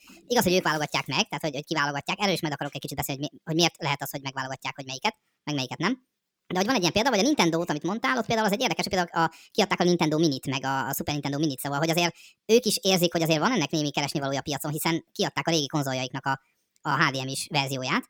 igaz, hogy ők válogatják meg, tehát hogy, hogy kiválogatják, erről is majd akarok egy kicsit beszélni, hogy, mi, hogy miért lehet az, hogy megválogatják, hogy melyiket, meg melyiket nem. De hogy van egy ilyen példa, vagy a Nintendo-t, amit mondtál, ott például az egy érdekes, hogy például kiadták a Nintendo Mini-t, meg a, a Super Nintendo Mini-t, szóval hogy azért ők is érzik, hogy azért van ennek némi keresnivalója a piacon, hiszen kiadták a régi konzoljaiknak a, a HDMI-s verzióját,